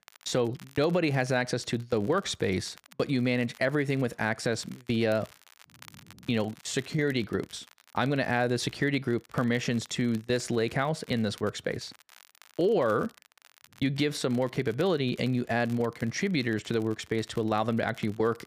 so nobody has access to the workspace but you manage everything with access via you know security groups i'm going to add the security group permissions to this lake house in this workspace or you give some more capability and you add more contributors to the workspace to allow them to actually work